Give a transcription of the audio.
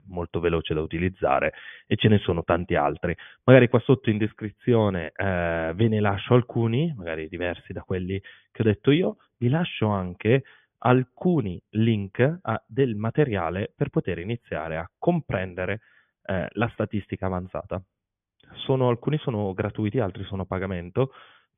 molto veloce da utilizzare e ce ne sono tanti altri. Magari qua sotto in descrizione eh, ve ne lascio alcuni, magari diversi da quelli che ho detto io, vi lascio anche alcuni link a, del materiale per poter iniziare a comprendere eh, la statistica avanzata. Sono, alcuni sono gratuiti, altri sono a pagamento.